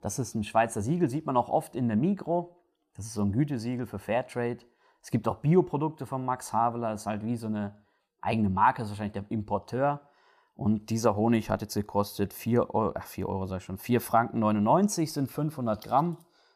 Das ist ein Schweizer Siegel. Sieht man auch oft in der Mikro. Das ist so ein Gütesiegel für Fairtrade. Es gibt auch Bioprodukte von Max Haveler. Ist halt wie so eine eigene Marke. Das ist wahrscheinlich der Importeur. Und dieser Honig hat jetzt gekostet 4 Euro. Ach, 4 Euro sag ich schon. 4 Franken 99 sind 500 Gramm.